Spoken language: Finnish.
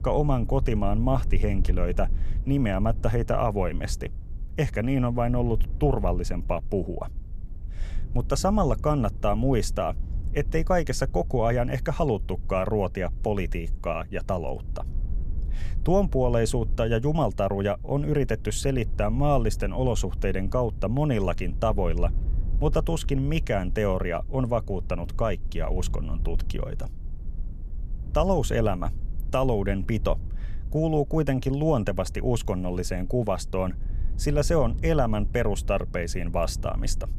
oman kotimaan mahtihenkilöitä nimeämättä heitä avoimesti. Ehkä niin on vain ollut turvallisempaa puhua. Mutta samalla kannattaa muistaa, Ettei kaikessa koko ajan ehkä haluttukaan ruotia politiikkaa ja taloutta. Tuonpuoleisuutta ja jumaltaruja on yritetty selittää maallisten olosuhteiden kautta monillakin tavoilla, mutta tuskin mikään teoria on vakuuttanut kaikkia uskonnon tutkijoita. Talouselämä, talouden pito kuuluu kuitenkin luontevasti uskonnolliseen kuvastoon, sillä se on elämän perustarpeisiin vastaamista.